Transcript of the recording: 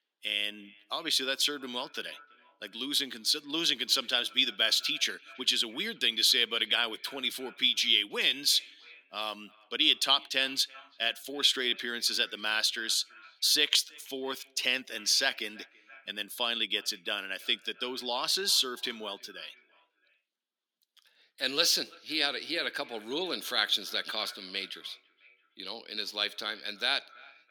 and obviously that served him well today like losing, can, losing can sometimes be the best teacher, which is a weird thing to say about a guy with 24 PGA wins. Um, but he had top tens at four straight appearances at the Masters: sixth, fourth, tenth, and second, and then finally gets it done. And I think that those losses served him well today. And listen, he had a, he had a couple of rule infractions that cost him majors, you know, in his lifetime, and that